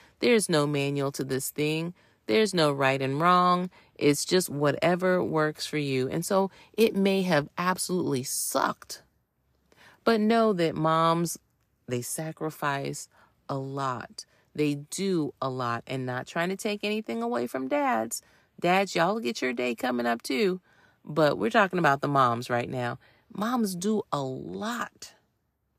There's no manual to this thing, there's no right and wrong. It's just whatever works for you. And so it may have absolutely sucked but know that moms they sacrifice a lot they do a lot and not trying to take anything away from dads dads y'all get your day coming up too but we're talking about the moms right now moms do a lot